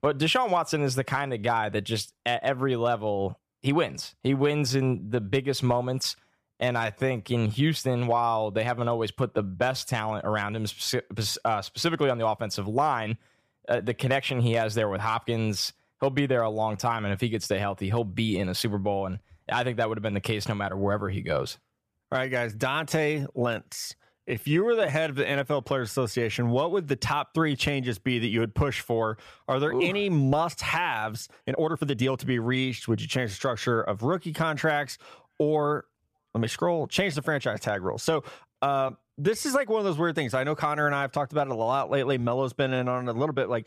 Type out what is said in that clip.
but Deshaun Watson is the kind of guy that just at every level he wins. He wins in the biggest moments. And I think in Houston, while they haven't always put the best talent around him, spe- uh, specifically on the offensive line, uh, the connection he has there with Hopkins, he'll be there a long time. And if he could stay healthy, he'll be in a Super Bowl. And I think that would have been the case no matter wherever he goes. All right, guys. Dante Lentz. If you were the head of the NFL Players Association, what would the top three changes be that you would push for? Are there Ooh. any must haves in order for the deal to be reached? Would you change the structure of rookie contracts or? Let me scroll, change the franchise tag rule. So, uh, this is like one of those weird things. I know Connor and I have talked about it a lot lately. Mello's been in on it a little bit.